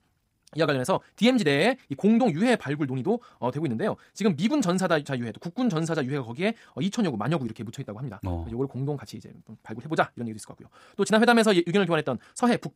이와 관련해서 DMZ 대의 공동 유해 발굴 논의도. 어, 되고 있는데요. 지금 미군 전사자 유해, 도 국군 전사자 유해가 거기에 2천여구, 만여구 이렇게 묻혀 있다고 합니다. 요 어. 요걸 공동 같이 이제 발굴해보자. 이런 얘기도 있을 것 같고요. 또 지난 회담에서 의견을 교환했던 서해